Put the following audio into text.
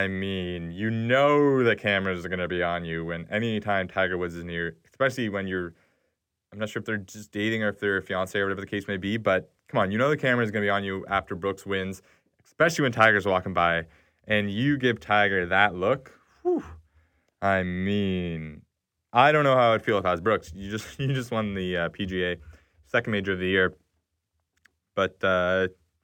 I mean, you know the cameras are going to be on you when any time Tiger Woods is near, especially when you're, I'm not sure if they're just dating or if they're a fiance or whatever the case may be, but come on, you know the camera's is going to be on you after Brooks wins, especially when Tiger's walking by and you give Tiger that look. Whew. I mean, I don't know how I'd feel if I was Brooks. You just, you just won the uh, PGA, second major of the year. But uh, I